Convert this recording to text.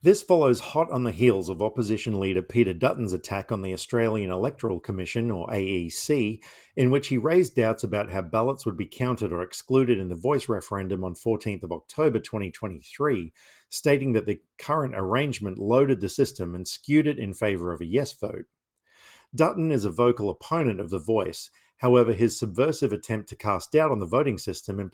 This follows hot on the heels of opposition leader Peter Dutton's attack on the Australian Electoral Commission or AEC in which he raised doubts about how ballots would be counted or excluded in the Voice referendum on 14th of October 2023 stating that the current arrangement loaded the system and skewed it in favor of a yes vote. Dutton is a vocal opponent of the Voice However, his subversive attempt to cast doubt on the voting system